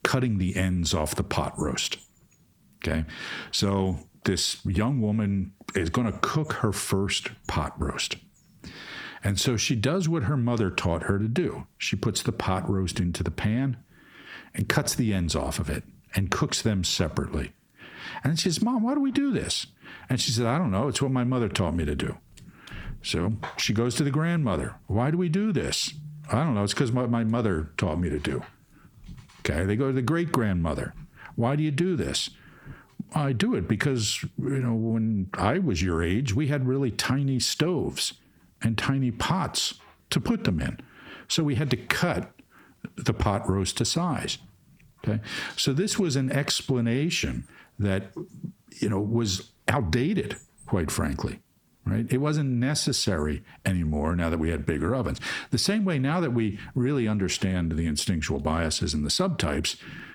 cutting the ends off the pot roast. Okay. So, this young woman is going to cook her first pot roast. And so, she does what her mother taught her to do she puts the pot roast into the pan and cuts the ends off of it and cooks them separately. And she says, Mom, why do we do this? And she says, I don't know. It's what my mother taught me to do so she goes to the grandmother why do we do this i don't know it's because what my, my mother taught me to do okay they go to the great grandmother why do you do this i do it because you know when i was your age we had really tiny stoves and tiny pots to put them in so we had to cut the pot roast to size okay so this was an explanation that you know was outdated quite frankly Right? It wasn't necessary anymore now that we had bigger ovens. the same way now that we really understand the instinctual biases and the subtypes,